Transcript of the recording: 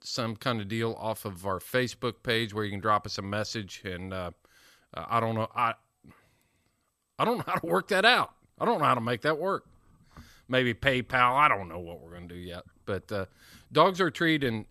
some kind of deal off of our Facebook page where you can drop us a message. And uh, I don't know. I I don't know how to work that out. I don't know how to make that work. Maybe PayPal. I don't know what we're gonna do yet. But uh, dogs are treated and,